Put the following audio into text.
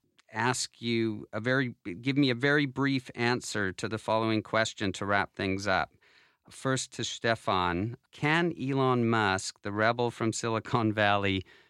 ask you a very give me a very brief answer to the following question to wrap things up. First to Stefan can Elon Musk the rebel from Silicon Valley